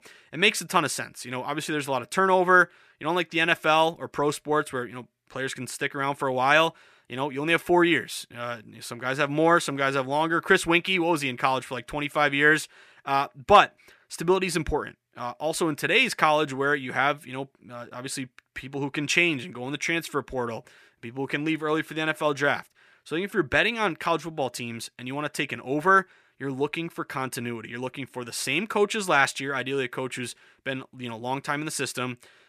it makes a ton of sense. You know, obviously there's a lot of turnover. You don't know, like the NFL or pro sports where you know players can stick around for a while. You know you only have four years. Uh, some guys have more. Some guys have longer. Chris Winkie was he in college for like twenty five years. Uh, but stability is important. Uh, also in today's college, where you have you know uh, obviously people who can change and go in the transfer portal, people who can leave early for the NFL draft. So if you're betting on college football teams and you want to take an over, you're looking for continuity. You're looking for the same coaches last year. Ideally, a coach who's been you know a long time in the system.